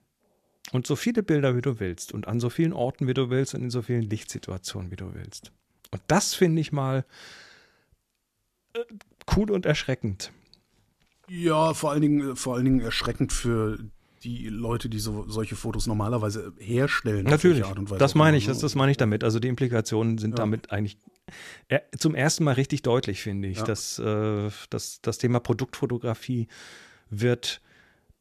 Und so viele Bilder, wie du willst. Und an so vielen Orten, wie du willst. Und in so vielen Lichtsituationen, wie du willst. Und das finde ich mal cool und erschreckend. Ja, vor allen Dingen, vor allen Dingen erschreckend für... Die Leute, die so solche Fotos normalerweise herstellen, natürlich. Das auch meine auch ich. So. Das, das meine ich damit. Also die Implikationen sind ja. damit eigentlich zum ersten Mal richtig deutlich, finde ich, ja. dass, äh, dass das Thema Produktfotografie wird äh,